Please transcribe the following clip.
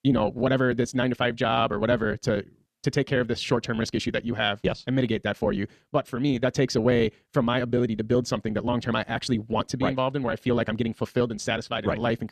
you know, whatever this 9 to 5 job or whatever to to take care of this short term risk issue that you have yes. and mitigate that for you but for me that takes away from my ability to build something that long term I actually want to be right. involved in where I feel like I'm getting fulfilled and satisfied in right. life and